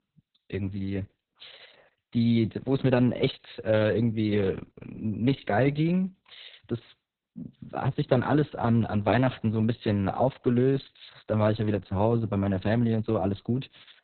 irgendwie. Die, wo es mir dann echt äh, irgendwie nicht geil ging. Das hat sich dann alles an an Weihnachten so ein bisschen aufgelöst. Dann war ich ja wieder zu Hause bei meiner Family und so, alles gut.